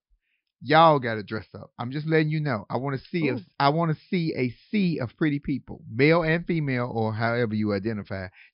y'all gotta dress up. I'm just letting you know, I want to see a, I want to see a sea of pretty people, male and female, or however you identify.